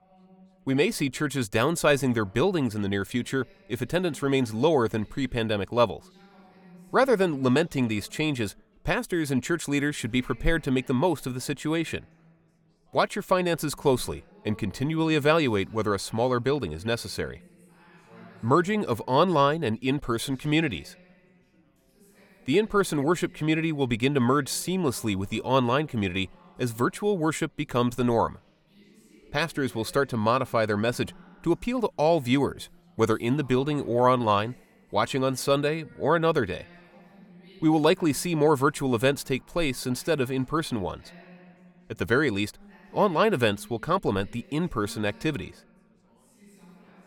We may see churches downsizing their buildings in the near future if attendance remains lower than pre pandemic levels. Rather than lamenting these changes, pastors and church leaders should be prepared to make the most of the situation. Watch your finances closely and continually evaluate whether a smaller building is necessary. Merging of online and in person communities. The in person worship community will begin to merge seamlessly with the online community as virtual worship becomes the norm. Pastors will start to modify their message to appeal to all viewers, whether in the building or online, watching on Sunday or another day. We will likely see more virtual events take place instead of in person ones. At the very least, online events will complement the in person activities.